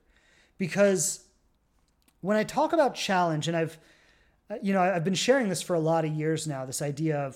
because when i talk about challenge and i've you know i've been sharing this for a lot of years now this idea of